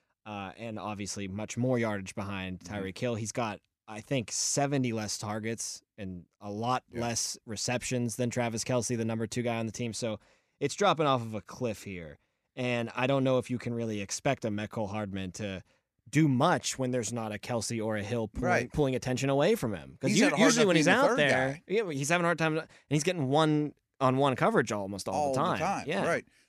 uh, and obviously much more yardage behind Tyree mm-hmm. Kill. He's got, I think, 70 less targets and a lot yeah. less receptions than Travis Kelsey, the number two guy on the team. So it's dropping off of a cliff here. And I don't know if you can really expect a Cole Hardman to do much when there's not a Kelsey or a Hill pulling, right. pulling attention away from him. Because usually when he's the out there, you know, he's having a hard time. And he's getting one... On one coverage almost all, all the time. The time. Yeah. Right.